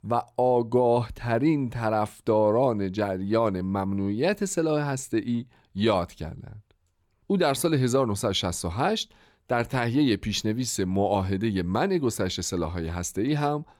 و آگاه ترین طرفداران جریان ممنوعیت سلاح هسته‌ای یاد کردند. او در سال 1968 در تهیه پیشنویس معاهده من گسش سلاح های هسته ای هم